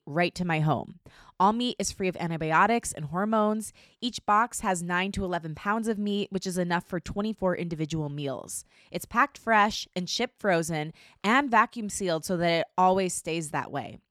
right to my home. All meat is free of antibiotics and hormones. Each box has 9 to 11 pounds of meat, which is enough for 24 individual meals. It's packed fresh and shipped frozen and vacuum sealed so that it always stays that way.